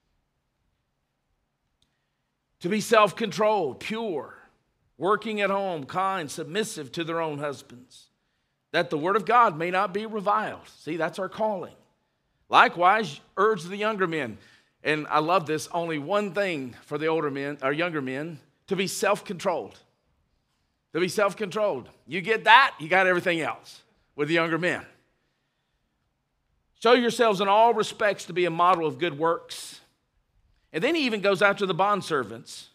to be self-controlled pure working at home kind submissive to their own husbands that the word of god may not be reviled see that's our calling likewise urge the younger men and i love this only one thing for the older men our younger men to be self-controlled to be self-controlled you get that you got everything else with the younger men show yourselves in all respects to be a model of good works and then he even goes after the bond servants